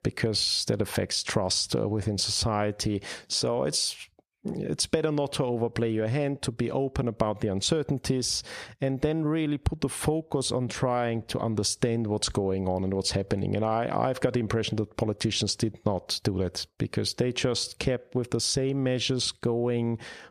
because that affects trust uh, within society so it's it's better not to overplay your hand to be open about the uncertainties and then really put the focus on trying to understand what's going on and what's happening and i i've got the impression that politicians did not do that because they just kept with the same measures going